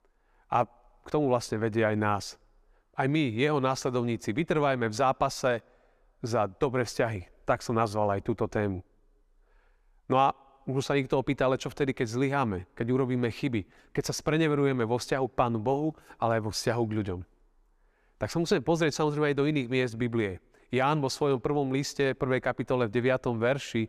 A k tomu vlastne vedie aj nás. Aj my, jeho následovníci, vytrvajme v zápase za dobre vzťahy. Tak som nazval aj túto tému. No a už sa nikto opýta, ale čo vtedy, keď zlyháme, keď urobíme chyby, keď sa spreneverujeme vo vzťahu k Pánu Bohu, ale aj vo vzťahu k ľuďom. Tak sa musíme pozrieť samozrejme aj do iných miest Biblie. Ján vo svojom prvom liste, prvej kapitole v 9. verši,